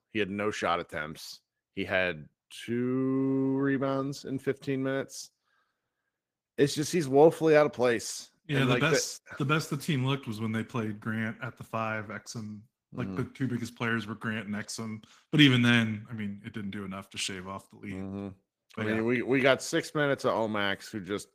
He had no shot attempts. He had two rebounds in 15 minutes. It's just he's woefully out of place. Yeah, and the like best the, the best the team looked was when they played Grant at the five, Exum. Like mm-hmm. the two biggest players were Grant and Exum. But even then, I mean, it didn't do enough to shave off the lead. Mm-hmm. I yeah. mean, we we got six minutes of Omax who just